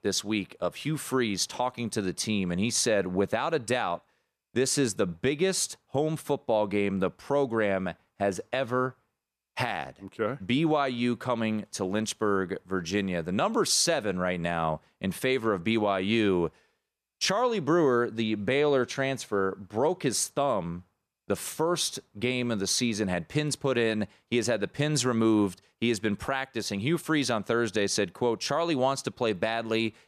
this week of Hugh Freeze talking to the team, and he said, "Without a doubt, this is the biggest home football game the program has ever had." Okay, BYU coming to Lynchburg, Virginia. The number seven right now in favor of BYU. Charlie Brewer, the Baylor transfer, broke his thumb. The first game of the season had pins put in. He has had the pins removed. He has been practicing. Hugh Freeze on Thursday said, "Quote: Charlie wants to play badly.